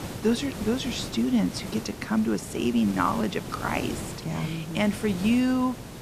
those are those are students who get to come to a saving knowledge of Christ, yeah. mm-hmm. and for you